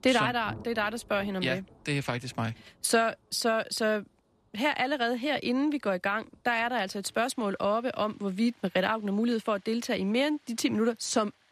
Det er som... dig, der, der, der, der spørger hende om ja, det. Det er faktisk mig. Så, så, så her allerede her, inden vi går i gang, der er der altså et spørgsmål oppe om, hvorvidt Margrethe Augen har mulighed for at deltage i mere end de 10 minutter, som